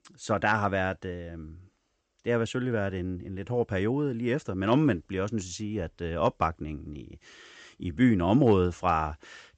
Så der har været. Øh, det har selvfølgelig været en, en lidt hård periode lige efter, men omvendt bliver også nødt til at sige, øh, at opbakningen i, i byen og området fra